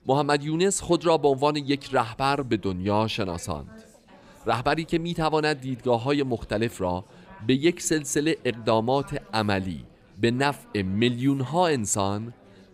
محمد یونس خود را به عنوان یک رهبر به دنیا شناساند رهبری که می تواند دیدگاه های مختلف را به یک سلسله اقدامات عملی به نفع میلیون ها انسان